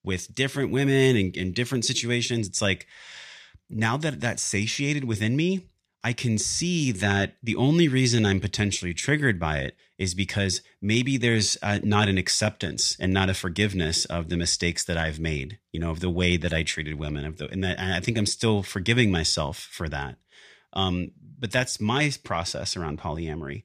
with different women and in different situations. It's like now that that's satiated within me. I can see that the only reason I'm potentially triggered by it is because maybe there's a, not an acceptance and not a forgiveness of the mistakes that I've made, you know, of the way that I treated women. Of the, and, that, and I think I'm still forgiving myself for that. Um, but that's my process around polyamory.